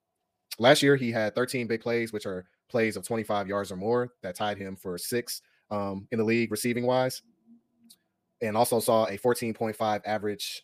last year, he had 13 big plays, which are plays of 25 yards or more that tied him for six. Um, in the league, receiving wise, and also saw a 14.5 average